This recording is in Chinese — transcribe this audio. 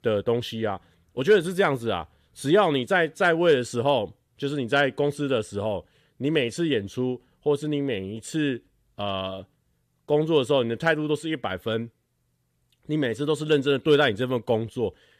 的东西啊，我觉得是这样子啊。只要你在在位的时候，就是你在公司的时候，你每一次演出或是你每一次呃工作的时候，你的态度都是一百分，你每次都是认真的对待你这份工作